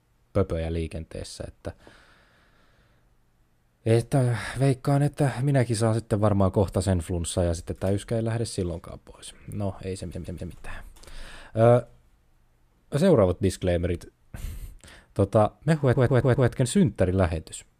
pöpöjä liikenteessä, että, että veikkaan, että minäkin saan sitten varmaan kohta sen flunssa ja sitten täyskä ei lähde silloinkaan pois. No, ei se mitään. Äh, seuraavat disclaimerit. Tota, mehuhetken lähetys.